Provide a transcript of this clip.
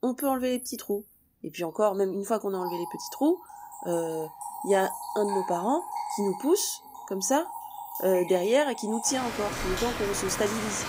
on peut enlever les petits trous. Et puis encore, même une fois qu'on a enlevé les petits trous, il euh, y a un de nos parents qui nous pousse comme ça euh, derrière et qui nous tient encore le temps qu'on se stabilise.